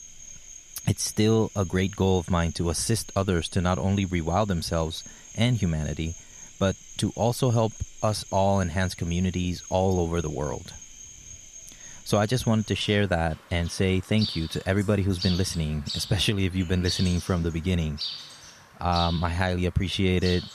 It's still a great goal of mine to assist others to not only rewild themselves and humanity, but to also help us all enhance communities all over the world. So I just wanted to share that and say thank you to everybody who's been listening, especially if you've been listening from the beginning. Um, i highly appreciate it